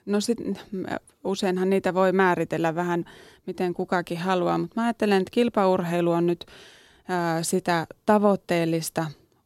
no useinhan niitä voi määritellä vähän miten kukakin haluaa, mutta mä ajattelen, että kilpaurheilu on nyt äh, sitä tavoitteellista